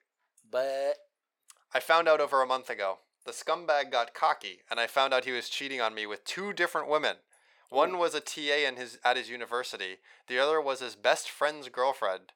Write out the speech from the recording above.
but. I found out over a month ago. The scumbag got cocky, and I found out he was cheating on me with two different women. One Ooh. was a TA in his at his university. The other was his best friend's girlfriend.